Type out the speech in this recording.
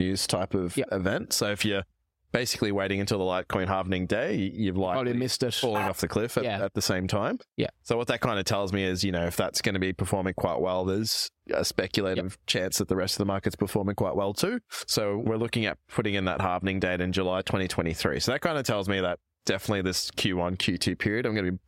type of yep. event. So if you're basically waiting until the Litecoin Harving day, you've like oh, missed it falling off the cliff at, yeah. at the same time. Yeah. So what that kind of tells me is, you know, if that's going to be performing quite well, there's a speculative yep. chance that the rest of the market's performing quite well too. So we're looking at putting in that hardening date in July twenty twenty three. So that kind of tells me that definitely this Q one, Q two period, I'm gonna be